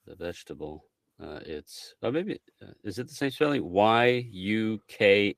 the vegetable uh it's oh, maybe uh, is it the same spelling y u k